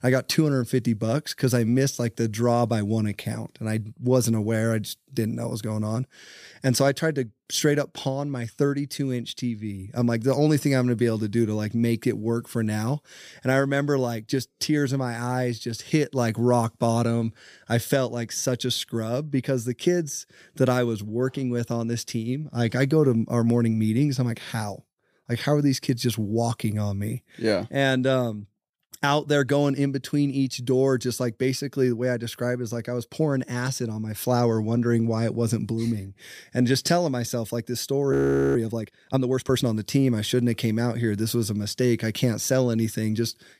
I got 250 bucks because I missed like the draw by one account and I wasn't aware. I just didn't know what was going on. And so I tried to straight up pawn my 32 inch TV. I'm like the only thing I'm gonna be able to do to like make it work for now. And I remember like just tears in my eyes just hit like rock bottom. I felt like such a scrub because the kids that I was working with on this team, like I go to our morning meetings. I'm like, how? Like, how are these kids just walking on me? Yeah. And um, out there going in between each door, just like basically the way I describe it is like I was pouring acid on my flower, wondering why it wasn't blooming, and just telling myself like this story of like I'm the worst person on the team. I shouldn't have came out here. This was a mistake. I can't sell anything. Just